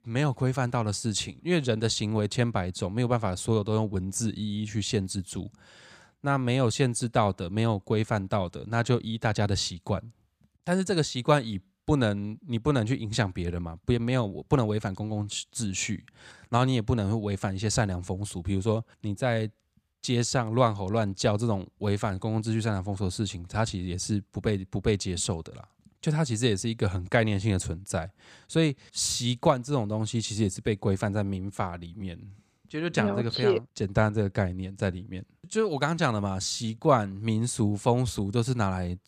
没有规范到的事情，因为人的行为千百种，没有办法所有都用文字一一去限制住，那没有限制到的，没有规范到的，那就依大家的习惯，但是这个习惯以。不能，你不能去影响别人嘛，不也没有不能违反公共秩序，然后你也不能违反一些善良风俗，比如说你在街上乱吼乱叫这种违反公共秩序、善良风俗的事情，它其实也是不被不被接受的啦。就它其实也是一个很概念性的存在，所以习惯这种东西其实也是被规范在民法里面。就就讲这个非常简单，这个概念在里面，就是我刚刚讲的嘛，习惯、民俗、风俗都是拿来